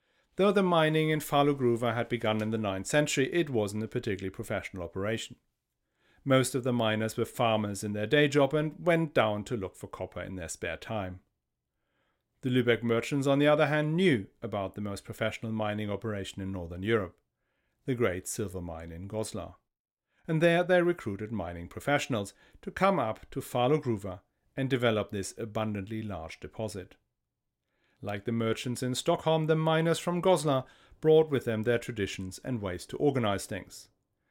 Though the mining in Falogruva had begun in the 9th century, it wasn't a particularly professional operation. Most of the miners were farmers in their day job and went down to look for copper in their spare time. The Lübeck merchants, on the other hand, knew about the most professional mining operation in northern Europe, the Great Silver Mine in Goslar. And there they recruited mining professionals to come up to Falogruva. And develop this abundantly large deposit. Like the merchants in Stockholm, the miners from Goslar brought with them their traditions and ways to organize things.